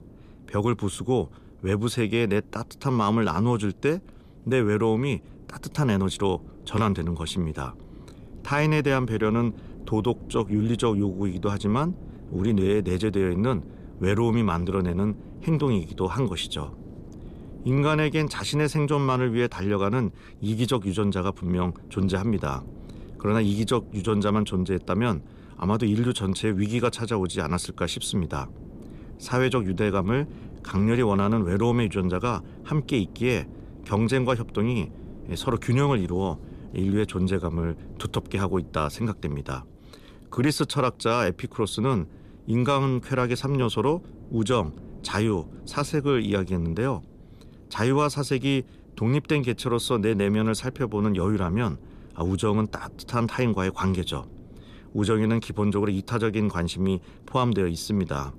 벽을 부수고 외부 세계에 내 따뜻한 마음을 나누어 줄때내 외로움이 따뜻한 에너지로 전환되는 것입니다. 타인에 대한 배려는 도덕적 윤리적 요구이기도 하지만 우리 뇌에 내재되어 있는 외로움이 만들어내는 행동이기도 한 것이죠. 인간에겐 자신의 생존만을 위해 달려가는 이기적 유전자가 분명 존재합니다. 그러나 이기적 유전자만 존재했다면 아마도 인류 전체의 위기가 찾아오지 않았을까 싶습니다. 사회적 유대감을 강렬히 원하는 외로움의 유전자가 함께 있기에 경쟁과 협동이 서로 균형을 이루어 인류의 존재감을 두텁게 하고 있다 생각됩니다. 그리스 철학자 에피크로스는 인간은 쾌락의 3요소로 우정, 자유, 사색을 이야기했는데요. 자유와 사색이 독립된 개체로서 내 내면을 살펴보는 여유라면 우정은 따뜻한 타인과의 관계죠. 우정에는 기본적으로 이타적인 관심이 포함되어 있습니다.